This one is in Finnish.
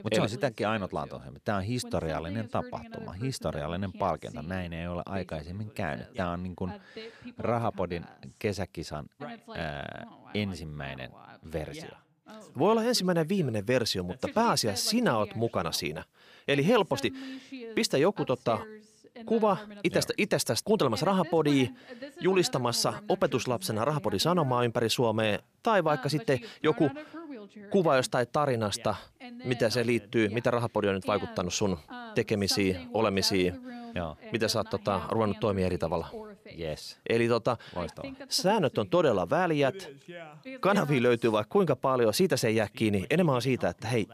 Mutta se on sitäkin ainutlaatuisemmin. Tämä on historiallinen tapahtuma, historiallinen palkinto. Näin ei ole aikaisemmin käynyt. Tämä on niin Rahapodin kesäkisan ää, ensimmäinen versio. Voi olla ensimmäinen viimeinen versio, mutta pääasia, sinä olet mukana siinä. Eli helposti pistä joku tota, kuva itsestäsi itsestä kuuntelemassa rahapodia, julistamassa opetuslapsena Rahapodin sanomaa ympäri Suomea. Tai vaikka sitten joku kuva jostain tarinasta, mitä se liittyy, mitä Rahapodi on nyt vaikuttanut sun tekemisiin, olemisiin, Joo. mitä sä oot tota, ruvennut toimimaan eri tavalla. Yes. Eli tota, säännöt on todella väljät. Kanavi löytyy vaikka kuinka paljon, siitä se ei jää kiinni. Enemmän on siitä, että hei,